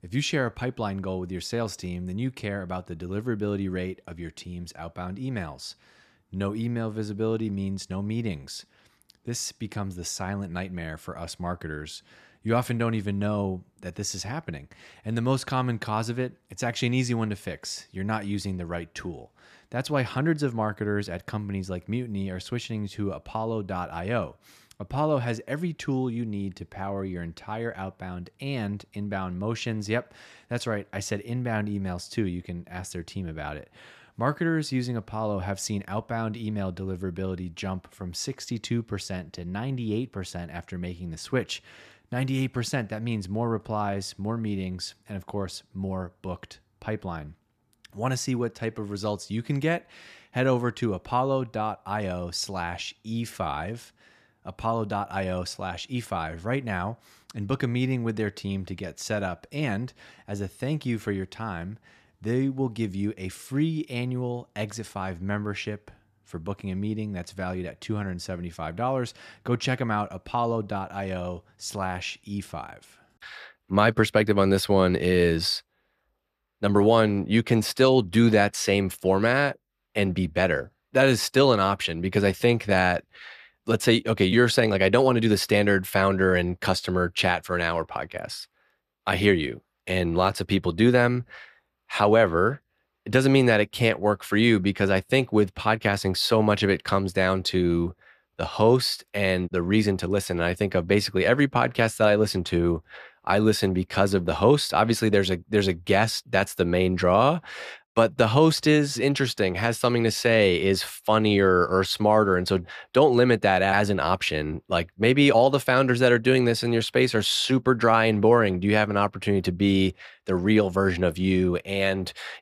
If you share a pipeline goal with your sales team, then you care about the deliverability rate of your team's outbound emails. No email visibility means no meetings. This becomes the silent nightmare for us marketers. You often don't even know that this is happening. And the most common cause of it, it's actually an easy one to fix. You're not using the right tool. That's why hundreds of marketers at companies like Mutiny are switching to Apollo.io. Apollo has every tool you need to power your entire outbound and inbound motions. Yep. That's right. I said inbound emails too. You can ask their team about it. Marketers using Apollo have seen outbound email deliverability jump from 62% to 98% after making the switch. 98% that means more replies, more meetings, and of course, more booked pipeline. Want to see what type of results you can get? Head over to apollo.io/e5 Apollo.io slash E5 right now and book a meeting with their team to get set up. And as a thank you for your time, they will give you a free annual Exit 5 membership for booking a meeting that's valued at $275. Go check them out, Apollo.io slash E5. My perspective on this one is number one, you can still do that same format and be better. That is still an option because I think that. Let's say, ok, you're saying, like, I don't want to do the standard founder and customer chat for an hour podcast. I hear you, And lots of people do them. However, it doesn't mean that it can't work for you because I think with podcasting, so much of it comes down to the host and the reason to listen. And I think of basically every podcast that I listen to, I listen because of the host. Obviously, there's a there's a guest that's the main draw but the host is interesting has something to say is funnier or smarter and so don't limit that as an option like maybe all the founders that are doing this in your space are super dry and boring do you have an opportunity to be the real version of you and